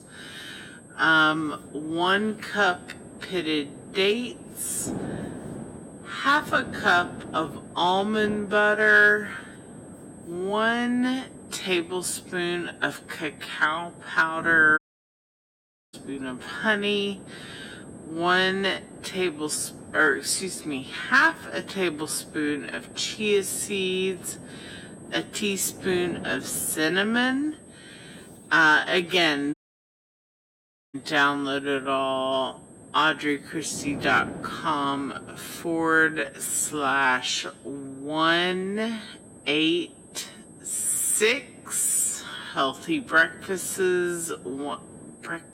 Um, one cup pitted dates, half a cup of almond butter. One tablespoon of cacao powder, tablespoon of honey, one tablespoon or excuse me, half a tablespoon of chia seeds, a teaspoon of cinnamon. Uh, again, can download it all. Audreychristy.com forward slash one eight six healthy breakfasts wh-